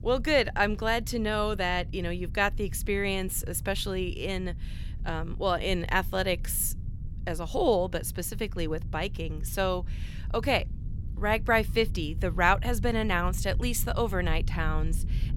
well, good. I'm glad to know that you know you've got the experience, especially in, um, well, in athletics as a whole, but specifically with biking. So, okay. Ragbri 50, the route has been announced, at least the overnight towns.